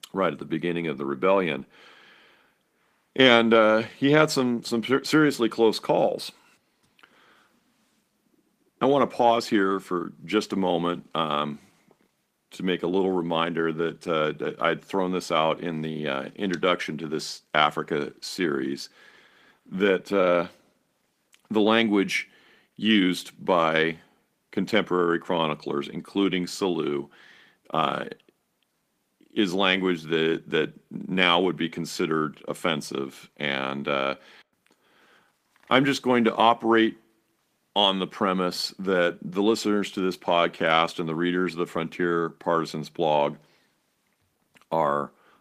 Right at the beginning of the rebellion. And uh, he had some some ser- seriously close calls. I want to pause here for just a moment um, to make a little reminder that, uh, that I'd thrown this out in the uh, introduction to this Africa series that uh, the language used by contemporary chroniclers, including Salu, uh, is language that, that now would be considered offensive. And uh, I'm just going to operate on the premise that the listeners to this podcast and the readers of the Frontier Partisans blog are